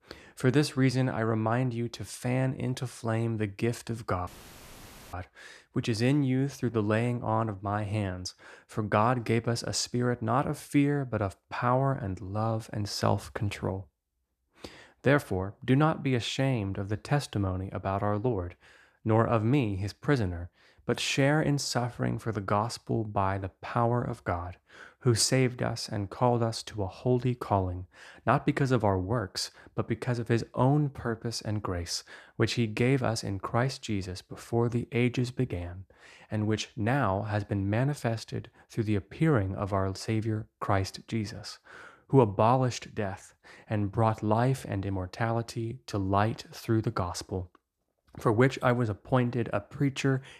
For this reason I remind you to fan into flame the gift of God, which is in you through the laying on of my hands. For God gave us a spirit not of fear, but of power and love and self-control. Therefore, do not be ashamed of the testimony about our Lord, nor of me, his prisoner. But share in suffering for the gospel by the power of God, who saved us and called us to a holy calling, not because of our works, but because of his own purpose and grace, which he gave us in Christ Jesus before the ages began, and which now has been manifested through the appearing of our Savior, Christ Jesus, who abolished death and brought life and immortality to light through the gospel. For which I was appointed a preacher